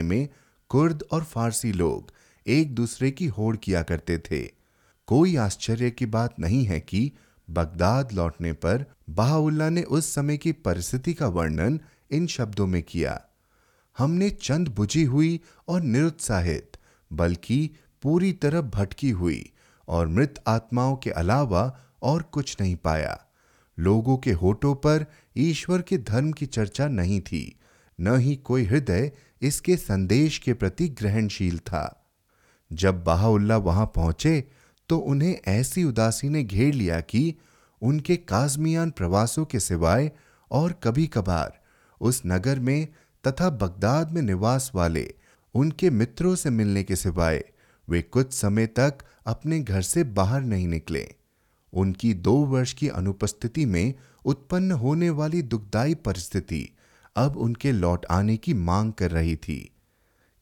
में कुर्द और फारसी लोग एक दूसरे की होड़ किया करते थे कोई आश्चर्य की बात नहीं है कि बगदाद लौटने पर बाहुल्ला ने उस समय की परिस्थिति का वर्णन इन शब्दों में किया हमने चंद बुझी हुई और निरुत्साहित, बल्कि पूरी तरह भटकी हुई और मृत आत्माओं के अलावा और कुछ नहीं पाया लोगों के होठों पर ईश्वर के धर्म की चर्चा नहीं थी न ही कोई हृदय इसके संदेश के प्रति ग्रहणशील था जब बाहुल्ला वहां पहुंचे तो उन्हें ऐसी उदासी ने घेर लिया कि उनके काजमियान प्रवासों के सिवाय और कभी कभार उस नगर में तथा बगदाद में निवास वाले उनके मित्रों से मिलने के सिवाय वे कुछ समय तक अपने घर से बाहर नहीं निकले उनकी दो वर्ष की अनुपस्थिति में उत्पन्न होने वाली दुखदायी परिस्थिति अब उनके लौट आने की मांग कर रही थी